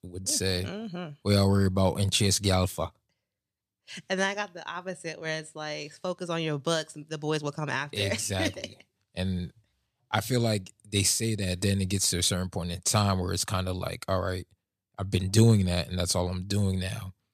would say mm-hmm. we all worry about inches Galfa and then I got the opposite where it's like focus on your books and the boys will come after exactly and I feel like they say that then it gets to a certain point in time where it's kind of like all right, I've been doing that and that's all I'm doing now